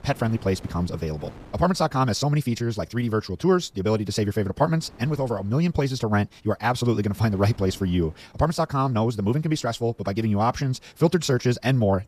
pet friendly place becomes available. Apartments.com has so many features like 3D virtual tours, the ability to save your favorite apartments, and with over a million places to rent, you are absolutely going to find the right place for you. Apartments.com knows that moving can be stressful, but by giving you options, filtered searches, and more,